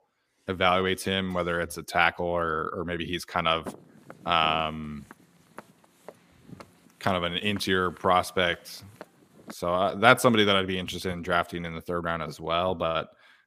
evaluates him, whether it's a tackle or or maybe he's kind of um kind of an interior prospect. So uh, that's somebody that I'd be interested in drafting in the third round as well, but.